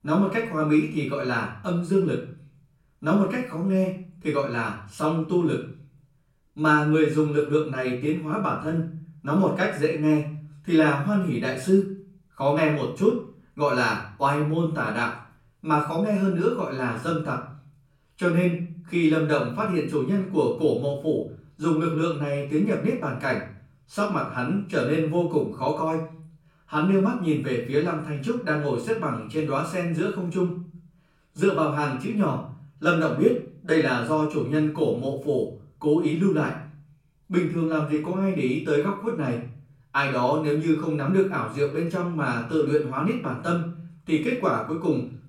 Nói một cách hoa mỹ thì gọi là âm dương lực. Nói một cách khó nghe thì gọi là song tu lực. Mà người dùng lực lượng này tiến hóa bản thân, nói một cách dễ nghe thì là hoan hỷ đại sư, khó nghe một chút gọi là oai môn tà đạo, mà khó nghe hơn nữa gọi là dâm tặc. Cho nên, khi Lâm Động phát hiện chủ nhân của Cổ Mộ Phủ dùng lực lượng này tiến nhập niết bàn cảnh, sắc mặt hắn trở nên vô cùng khó coi. Hắn đưa mắt nhìn về phía Lăng Thanh Trúc đang ngồi xếp bằng trên đóa sen giữa không trung. Dựa vào hàng chữ nhỏ, Lâm Động biết đây là do chủ nhân Cổ Mộ Phủ cố ý lưu lại. Bình thường làm gì có ai để ý tới góc khuất này? Ai đó nếu như không nắm được ảo diệu bên trong mà tự luyện hóa niết bàn tâm, thì kết quả cuối cùng